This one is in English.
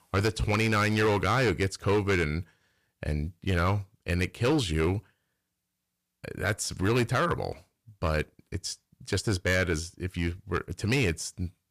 are the 29-year-old guy who gets covid and and you know, and it kills you. That's really terrible. But it's just as bad as if you were. To me, it's